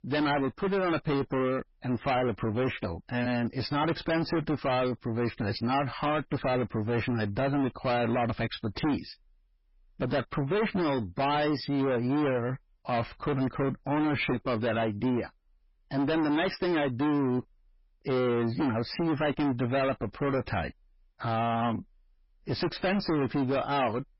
then I will put it on a paper and file a provisional. and it's not expensive to file a provisional. it's not hard to file a provisional. it doesn't require a lot of expertise. but that provisional buys you a year of quote-unquote ownership of that idea. and then the next thing i do is, you know, see if i can develop a prototype. Um, it's expensive if you go out.